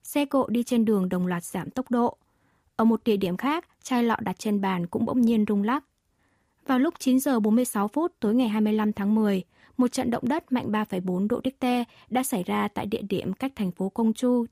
Xe cộ đi trên đường đồng loạt giảm tốc độ. Ở một địa điểm khác, chai lọ đặt trên bàn cũng bỗng nhiên rung lắc. Vào lúc 9 giờ 46 phút tối ngày 25 tháng 10, một trận động đất mạnh 3,4 độ Richter đã xảy ra tại địa điểm cách thành phố Công Chu,